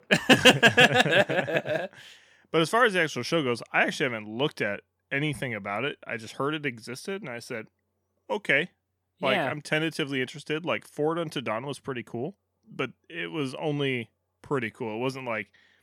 but as far as the actual show goes, I actually haven't looked at anything about it. I just heard it existed, and I said, "Okay, like yeah. I'm tentatively interested." Like Ford unto Donna was pretty cool, but it was only pretty cool. It wasn't like